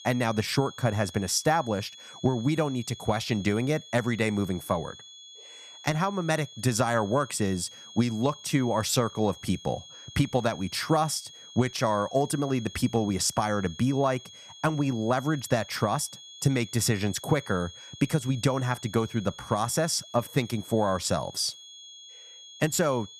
And now the shortcut has been established where we don't need to question doing it every day moving forward. And how mimetic desire works is we look to our circle of people, people that we trust, which are ultimately the people we aspire to be like. And we leverage that trust to make decisions quicker because we don't have to go through the process of thinking for ourselves. And so